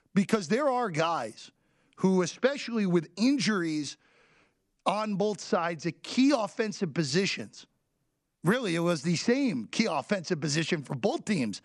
because there are guys who, especially with injuries, on both sides at key offensive positions, really, it was the same key offensive position for both teams,